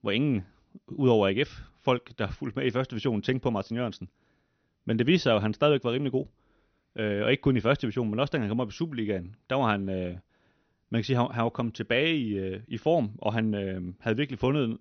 hvor ingen, udover over AGF, folk, der fulgte med i første division, tænkte på Martin Jørgensen. Men det viste sig at han stadigvæk var rimelig god. Øh, og ikke kun i første division, men også da han kom op i Superligaen. Der var han... Øh, man kan sige, han har jo kommet tilbage i, i form, og han øh, havde virkelig fundet,